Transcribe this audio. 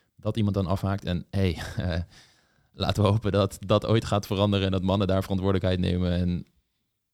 dat iemand dan afhaakt en... Hey, uh, Laten we hopen dat dat ooit gaat veranderen en dat mannen daar verantwoordelijkheid nemen en